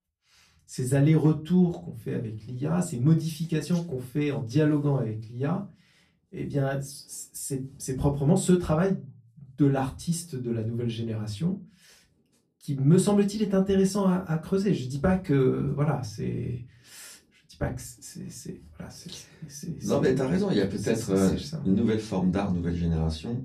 ces allers-retours qu'on fait avec l'IA, ces modifications qu'on fait en dialoguant avec l'IA, eh bien, c- c'est, c'est proprement ce travail de l'artiste de la nouvelle génération. Qui me semble-t-il est intéressant à, à creuser. Je ne dis pas que. Voilà, c'est. Je dis pas que c'est. c'est, voilà, c'est, c'est, c'est non, c'est mais tu as raison, il y a peut-être c'est, c'est, c'est, une nouvelle forme d'art, nouvelle génération